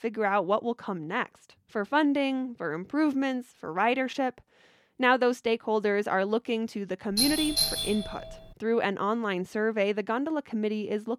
out what will come next for funding, for improvements, for ridership. Now, those stakeholders are looking to the community for input. Through an online survey, the Gondola Committee is